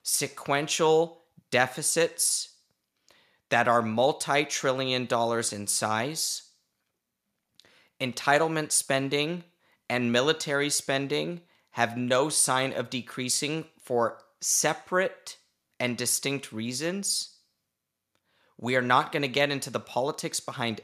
sequential deficits that are multi trillion dollars in size, entitlement spending, and military spending. Have no sign of decreasing for separate and distinct reasons. We are not going to get into the politics behind